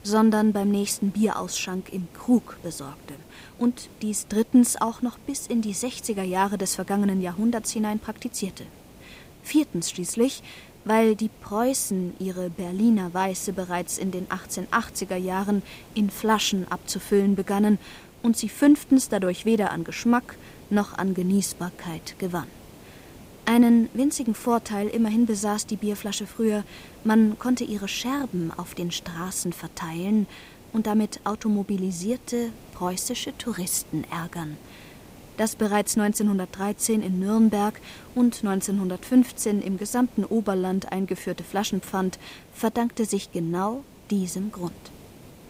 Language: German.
sondern beim nächsten Bierausschank im Krug besorgte. Und dies drittens auch noch bis in die 60er Jahre des vergangenen Jahrhunderts hinein praktizierte. Viertens schließlich weil die preußen ihre berliner weiße bereits in den 1880er jahren in flaschen abzufüllen begannen und sie fünftens dadurch weder an geschmack noch an genießbarkeit gewann einen winzigen vorteil immerhin besaß die bierflasche früher man konnte ihre scherben auf den straßen verteilen und damit automobilisierte preußische touristen ärgern das bereits 1913 in Nürnberg und 1915 im gesamten Oberland eingeführte Flaschenpfand verdankte sich genau diesem Grund.